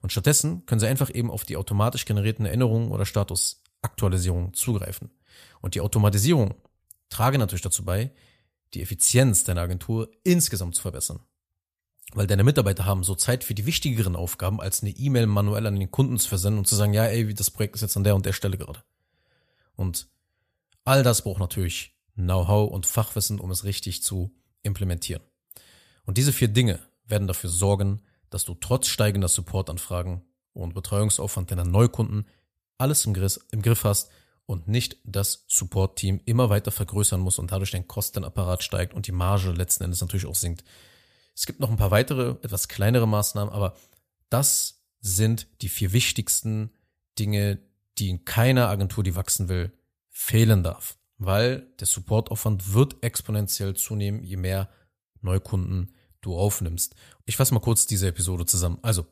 Und stattdessen können sie einfach eben auf die automatisch generierten Erinnerungen oder Statusaktualisierungen zugreifen. Und die Automatisierung trage natürlich dazu bei, die Effizienz deiner Agentur insgesamt zu verbessern. Weil deine Mitarbeiter haben so Zeit für die wichtigeren Aufgaben, als eine E-Mail manuell an den Kunden zu versenden und zu sagen, ja ey, das Projekt ist jetzt an der und der Stelle gerade. Und all das braucht natürlich Know-how und Fachwissen, um es richtig zu implementieren. Und diese vier Dinge werden dafür sorgen, dass du trotz steigender Supportanfragen und Betreuungsaufwand deiner Neukunden alles im Griff hast und nicht das Supportteam immer weiter vergrößern muss und dadurch dein Kostenapparat steigt und die Marge letzten Endes natürlich auch sinkt. Es gibt noch ein paar weitere, etwas kleinere Maßnahmen, aber das sind die vier wichtigsten Dinge, die in keiner Agentur, die wachsen will, fehlen darf, weil der Supportaufwand wird exponentiell zunehmen, je mehr Neukunden du aufnimmst. Ich fasse mal kurz diese Episode zusammen. Also,